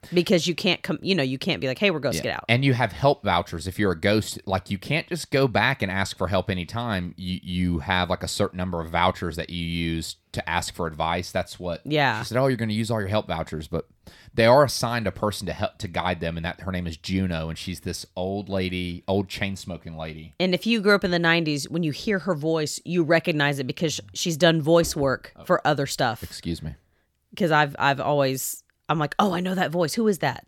Because you can't come. You know, you can't be like, "Hey, we're ghosts, yeah. get out!" And you have help vouchers. If you're a ghost, like you can't just go back and ask for help anytime. You you have like a certain number of vouchers that you use to ask for advice. That's what. Yeah. She said, "Oh, you're going to use all your help vouchers," but they are assigned a person to help to guide them, and that her name is Juno, and she's this old lady, old chain smoking lady. And if you grew up in the '90s, when you hear her voice, you recognize it because she's done voice work oh. for other stuff. Excuse me. Because I've I've always. I'm like, oh, I know that voice. Who is that?